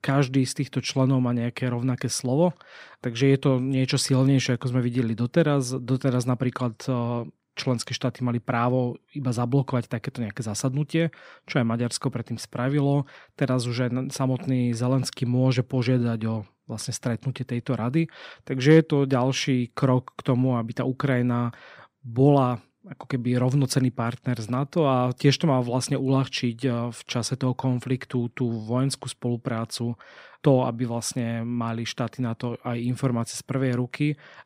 každý z týchto členov má nejaké rovnaké slovo. Takže je to niečo silnejšie, ako sme videli doteraz. Doteraz napríklad členské štáty mali právo iba zablokovať takéto nejaké zasadnutie, čo aj Maďarsko predtým spravilo. Teraz už aj samotný Zelenský môže požiadať o vlastne stretnutie tejto rady. Takže je to ďalší krok k tomu, aby tá Ukrajina bola ako keby rovnocený partner z NATO a tiež to má vlastne uľahčiť v čase toho konfliktu tú vojenskú spoluprácu, to, aby vlastne mali štáty na to aj informácie z prvej ruky